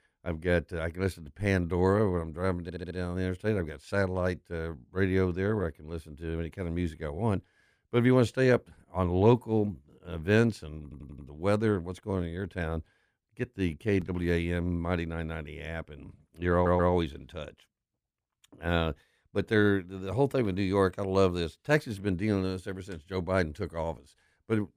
i've got uh, i can listen to pandora when i'm driving down the interstate i've got satellite uh, radio there where i can listen to any kind of music i want but if you want to stay up on local events and the weather and what's going on in your town get the k-w-a-m Mighty 990 app and you're always in touch uh, but there, the whole thing with new york i love this texas has been dealing with this ever since joe biden took office but